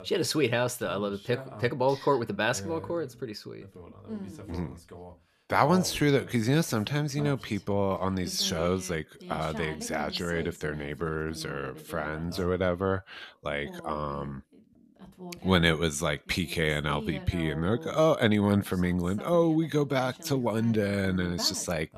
She had a sweet house though. I love the pick pickleball court with the basketball court, it's pretty sweet. Mm-hmm. That one's true though because you know sometimes you know people on these shows like uh, they exaggerate if they're neighbors or friends or whatever. like um, when it was like PK and LVP and they're like, oh anyone from England, oh, we go back to London and it's just like